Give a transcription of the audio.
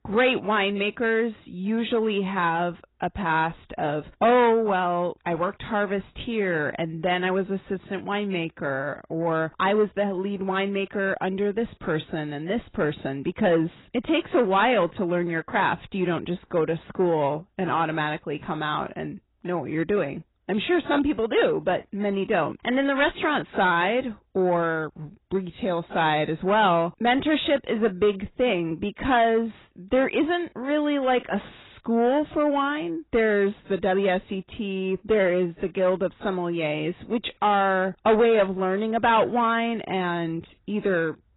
Great winemakers usually have a past of, oh, well, I worked harvest here and then I was assistant winemaker or I was the lead winemaker under this person and this person because it takes a while to learn your craft. You don't just go to school and automatically come out and know what you're doing. I'm sure some people do, but many don't. And in the restaurant side or retail side as well, mentorship is a big thing because there isn't really like a school for wine. There's the WSET, there is the Guild of Sommeliers, which are a way of learning about wine and either